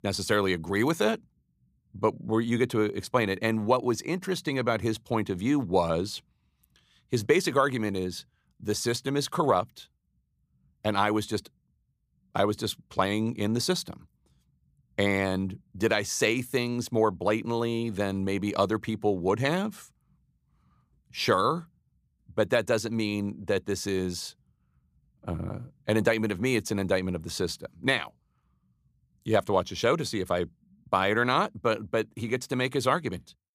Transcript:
necessarily agree with it, but we're, you get to explain it. And what was interesting about his point of view was his basic argument is. The system is corrupt, and I was, just, I was just playing in the system. And did I say things more blatantly than maybe other people would have? Sure, but that doesn't mean that this is uh, an indictment of me. It's an indictment of the system. Now, you have to watch the show to see if I buy it or not, but, but he gets to make his argument